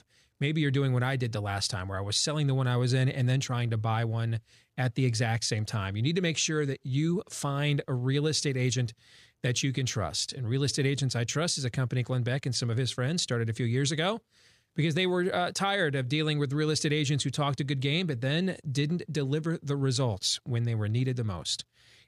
Maybe you're doing what I did the last time, where I was selling the one I was in and then trying to buy one at the exact same time. You need to make sure that you find a real estate agent that you can trust. And Real Estate Agents I Trust is a company Glenn Beck and some of his friends started a few years ago because they were uh, tired of dealing with real estate agents who talked a good game but then didn't deliver the results when they were needed the most